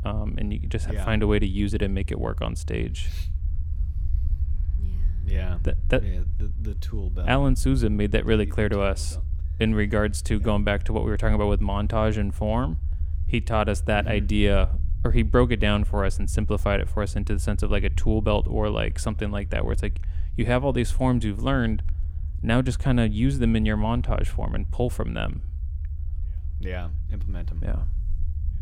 um, and you can just yeah. have, find a way to use it and make it work on stage. Yeah. yeah, The the tool belt. Alan Susan made that really clear to us in regards to going back to what we were talking about with montage and form. He taught us that Mm -hmm. idea, or he broke it down for us and simplified it for us into the sense of like a tool belt or like something like that, where it's like you have all these forms you've learned. Now just kind of use them in your montage form and pull from them. Yeah. Implement them. Yeah.